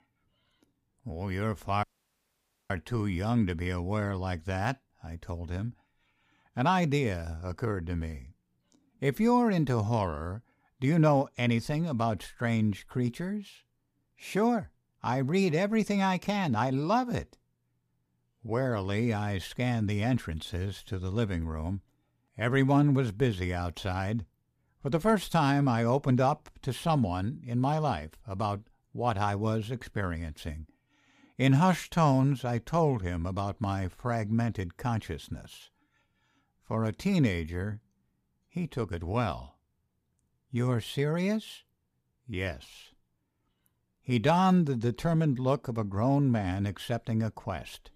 Oh, you're far too young to be aware like that, I told him. An idea occurred to me. If you are into horror do you know anything about strange creatures sure i read everything i can i love it warily i scanned the entrances to the living room everyone was busy outside for the first time i opened up to someone in my life about what i was experiencing in hushed tones i told him about my fragmented consciousness for a teenager he took it well. You're serious? Yes. He donned the determined look of a grown man accepting a quest.